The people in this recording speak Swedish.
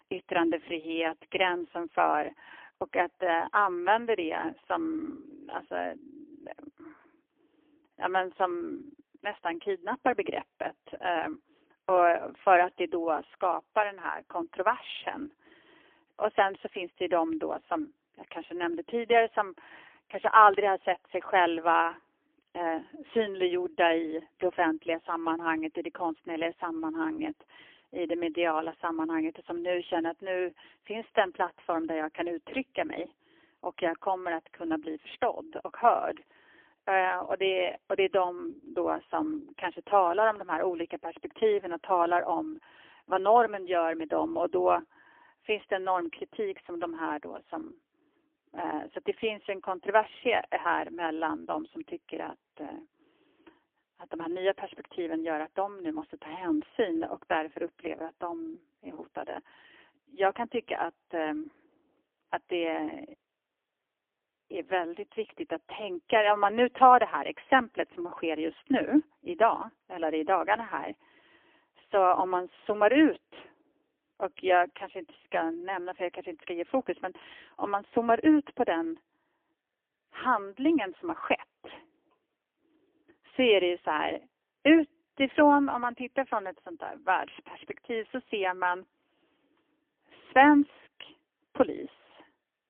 yttrandefrihet, gränsen för... Och att äh, använda det som, alltså, äh, ja, men som nästan kidnappar begreppet äh, och för att det då skapar den här kontroversen. Och Sen så finns det ju de, då som jag kanske nämnde tidigare som kanske aldrig har sett sig själva eh, synliggjorda i det offentliga sammanhanget i det konstnärliga sammanhanget, i det mediala sammanhanget som nu känner att nu finns det en plattform där jag kan uttrycka mig och jag kommer att kunna bli förstådd och hörd. Eh, och, det, och det är de då som kanske talar om de här olika perspektiven och talar om vad normen gör med dem och då finns det en normkritik som de här då som så att det finns en kontrovers här mellan de som tycker att, att de här nya perspektiven gör att de nu måste ta hänsyn och därför upplever att de är hotade. Jag kan tycka att, att det är väldigt viktigt att tänka... Om man nu tar det här exemplet som sker just nu, idag eller i dagarna här, så om man zoomar ut och Jag kanske inte ska nämna, för jag kanske inte ska ge fokus men om man zoomar ut på den handlingen som har skett så är det ju så här, utifrån, om man tittar från ett sånt där världsperspektiv så ser man svensk polis